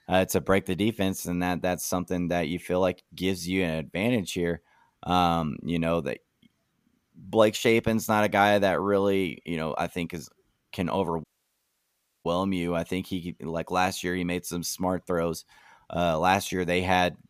uh, to break the defense, then that that's something that you feel like gives you an advantage here. Um, you know that Blake Shapen's not a guy that really you know I think is can overwhelm you. I think he like last year he made some smart throws. Uh, last year they had